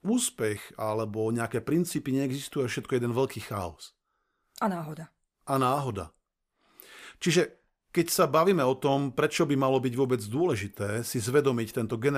úspech alebo nejaké princípy neexistuje, všetko je jeden veľký chaos. A náhoda. A náhoda. Čiže, keď sa bavíme o tom, prečo by malo byť vôbec dôležité si zvedomiť tento